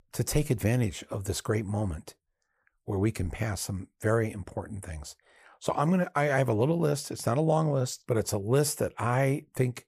to take advantage of this great moment where we can pass some very important things. So I'm going to, I have a little list. It's not a long list, but it's a list that I think